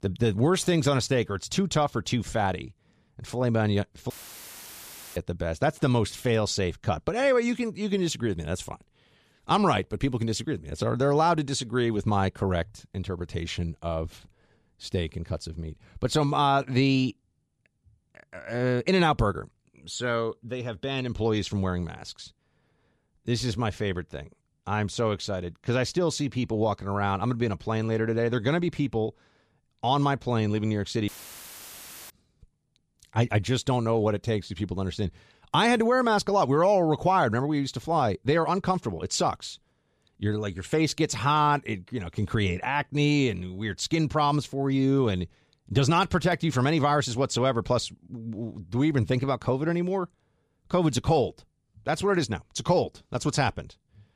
The, the worst things on a steak are it's too tough or too fatty. And filet mignon, filet get the best. That's the most fail-safe cut. But anyway, you can, you can disagree with me. That's fine. I'm right, but people can disagree with me. That's, they're allowed to disagree with my correct interpretation of steak and cuts of meat. But so uh, the uh, in and out Burger. So they have banned employees from wearing masks. This is my favorite thing. I'm so excited because I still see people walking around. I'm going to be in a plane later today. There are going to be people on my plane leaving New York City I just don't know what it takes for people to understand. I had to wear a mask a lot. We were all required. Remember, we used to fly. They are uncomfortable. It sucks. You're like your face gets hot. It you know can create acne and weird skin problems for you, and does not protect you from any viruses whatsoever. Plus, do we even think about COVID anymore? COVID's a cold. That's what it is now. It's a cold. That's what's happened.